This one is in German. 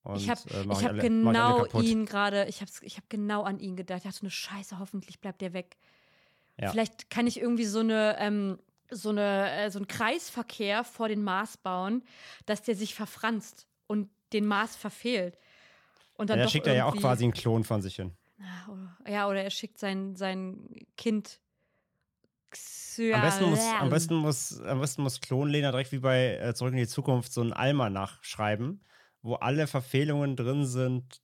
Und, ich habe äh, ich ich genau ich ihn gerade. Ich habe Ich habe genau an ihn gedacht. Ich so eine Scheiße. Hoffentlich bleibt der weg. Ja. Vielleicht kann ich irgendwie so eine ähm, so eine äh, so einen Kreisverkehr vor den Mars bauen, dass der sich verfranst und den Mars verfehlt. Und dann doch schickt doch er ja auch quasi einen Klon von sich hin. Ja, oder, ja, oder er schickt sein sein Kind. Xua- am, besten muss, äh, äh, am besten muss am besten muss am Klon Lena direkt wie bei äh, zurück in die Zukunft so ein Alma nachschreiben. Wo alle Verfehlungen drin sind,